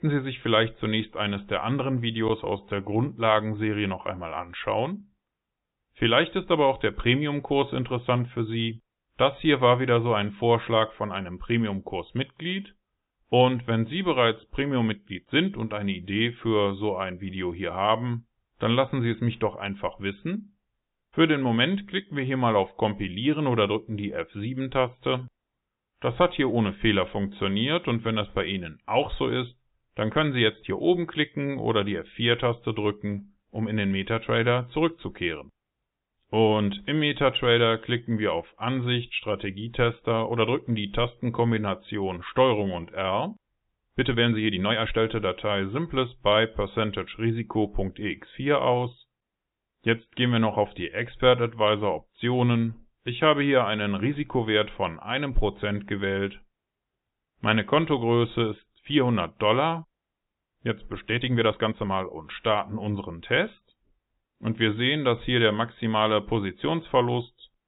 Sie sich vielleicht zunächst eines der anderen Videos aus der Grundlagenserie noch einmal anschauen. Vielleicht ist aber auch der Premium-Kurs interessant für Sie. Das hier war wieder so ein Vorschlag von einem Premium-Kurs-Mitglied. Und wenn Sie bereits Premium-Mitglied sind und eine Idee für so ein Video hier haben, dann lassen Sie es mich doch einfach wissen. Für den Moment klicken wir hier mal auf Kompilieren oder drücken die F7-Taste. Das hat hier ohne Fehler funktioniert und wenn das bei Ihnen auch so ist, dann können Sie jetzt hier oben klicken oder die F4-Taste drücken, um in den MetaTrader zurückzukehren. Und im MetaTrader klicken wir auf Ansicht, Strategietester oder drücken die Tastenkombination Steuerung und R. Bitte wählen Sie hier die neu erstellte Datei simples by Percentage Risiko.ex4 aus. Jetzt gehen wir noch auf die Expert Advisor Optionen. Ich habe hier einen Risikowert von einem Prozent gewählt. Meine Kontogröße ist 400 Dollar. Jetzt bestätigen wir das Ganze mal und starten unseren Test. Und wir sehen, dass hier der maximale Positionsverlust